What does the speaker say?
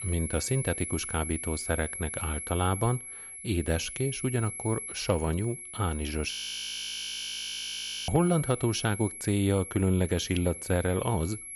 mint a szintetikus kábítószereknek általában, édeskés, ugyanakkor savanyú, ánizsos holland hatóságok célja a különleges illatszerrel az,